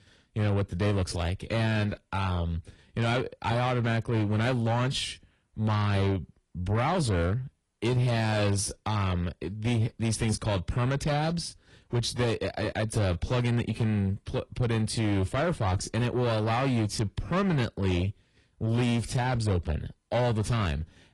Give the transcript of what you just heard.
you know what the day looks like and um you know I I automatically when I launch my browser. It has um, the these things called perma tabs, which the it's a in that you can pl- put into Firefox, and it will allow you to permanently leave tabs open all the time.